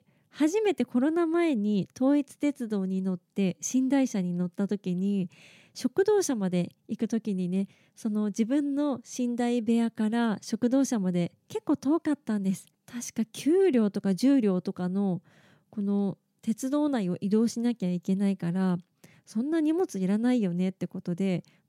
初めてコロナ前に統一鉄道に乗って寝台車に乗った時に食堂車まで行く時にねその自分の寝台部屋から食堂車まで結構遠かったんです確か給両とか重量両とかのこの鉄道内を移動しなきゃいけないからそんな荷物いらないよねってことで